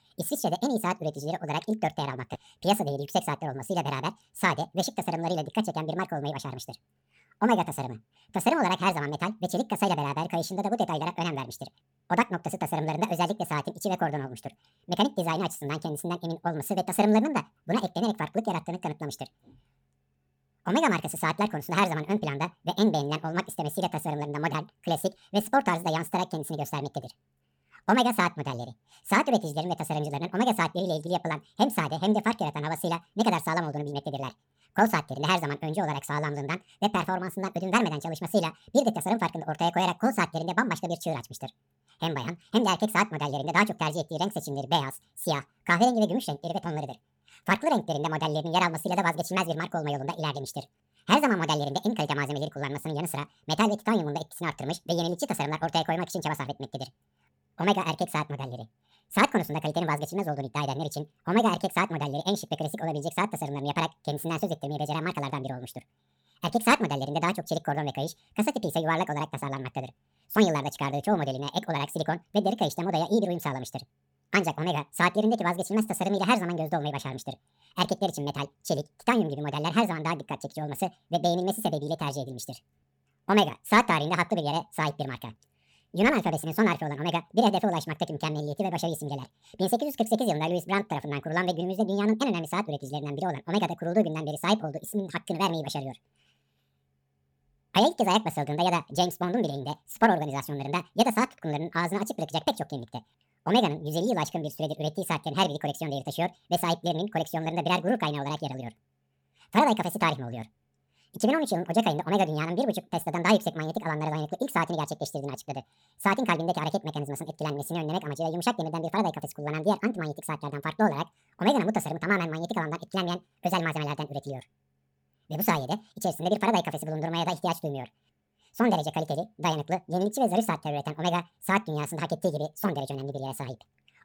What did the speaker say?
İsviçre'de en iyi saat üreticileri olarak ilk dört yer almaktadır. Piyasa değeri yüksek saatler olmasıyla beraber sade ve şık tasarımlarıyla dikkat çeken bir marka olmayı başarmıştır. Omega tasarımı. Tasarım olarak her zaman metal ve çelik kasayla beraber kayışında da bu detaylara önem vermiştir. Odak noktası tasarımlarında özellikle saatin içi ve kordon olmuştur. Mekanik dizayni açısından kendisinden emin olması ve tasarımlarının da buna eklenerek farklılık yarattığını kanıtlamıştır. Omega markası saatler konusunda her zaman ön planda ve en beğenilen olmak istemesiyle tasarımlarında modern, klasik ve spor tarzda yansıtarak kendisini göstermektedir. Omega Saat Modelleri Saat üreticilerin ve tasarımcılarının omega saatleriyle ilgili yapılan hem sade hem de fark yaratan havasıyla ne kadar sağlam olduğunu bilmektedirler. Kol saatlerinde her zaman önce olarak sağlamlığından, ve performansından ödün vermeden çalışmasıyla bir de tasarım farkında ortaya koyarak kol saatlerinde bambaşka bir çığır açmıştır. Hem bayan hem de erkek saat modellerinde daha çok tercih ettiği renk seçimleri beyaz, siyah, kahverengi ve gümüş renkleri ve tonlarıdır. Farklı renklerinde modellerinin yer almasıyla da vazgeçilmez bir marka olma yolunda ilerlemiştir. Her zaman modellerinde en kalite malzemeleri kullanmasının yanı sıra metal ve titanyumun da etkisini arttırmış ve yenilikçi tasarımlar ortaya koymak için çaba sarf etmektedir. Omega erkek saat modelleri. Saat konusunda kalitenin vazgeçilmez olduğunu iddia edenler için Omega erkek saat modelleri en şık ve klasik olabilecek saat tasarımlarını yaparak kendisinden söz ettirmeyi beceren markalardan biri olmuştur. Erkek saat modellerinde daha çok çelik kordon ve kayış, kasa tipi ise yuvarlak olarak tasarlanmaktadır. Son yıllarda çıkardığı çoğu modeline ek olarak silikon ve deri kayışta modaya iyi bir uyum sağlamıştır. Ancak Omega, saatlerindeki vazgeçilmez tasarımıyla her zaman gözde olmayı başarmıştır. Erkekler için metal, çelik, titanyum gibi modeller her zaman daha dikkat çekici olması ve beğenilmesi sebebiyle tercih edilmiştir. Omega, saat tarihinde haklı bir yere sahip bir marka. Yunan alfabesinin son harfi olan omega, bir hedefe ulaşmaktaki mükemmelliği ve başarı simgeler. 1848 yılında Louis Brandt tarafından kurulan ve günümüzde dünyanın en önemli saat üreticilerinden biri olan Omega'da kurulduğu günden beri sahip olduğu ismin hakkını vermeyi başarıyor. Aya ilk kez ayak basıldığında ya da James Bond'un bileğinde, spor organizasyonlarında ya da saat tutkunlarının ağzını açık bırakacak pek çok genlikte. Omega'nın 150 yılı aşkın bir süredir ürettiği saatlerin her biri koleksiyon değeri taşıyor ve sahiplerinin koleksiyonlarında birer gurur kaynağı olarak yer alıyor. Faraday kafesi tarih mi oluyor? 2013 yılının Ocak ayında Omega dünyanın 1,5 Tesla'dan daha yüksek manyetik alanlara dayanıklı ilk saatini gerçekleştirdiğini açıkladı. Saatin kalbindeki hareket mekanizmasının etkilenmesini önlemek amacıyla yumuşak demirden bir Faraday kafesi kullanan diğer antimanyetik saatlerden farklı olarak Omega'nın bu tasarımı tamamen manyetik alandan etkilenmeyen özel malzemelerden üretiliyor. Ve bu sayede içerisinde bir Faraday kafesi bulundurmaya da ihtiyaç duymuyor. Son derece kaliteli, dayanıklı, yenilikçi ve zarif saatler üreten Omega, saat dünyasında hak ettiği gibi son derece önemli bir yere sahip.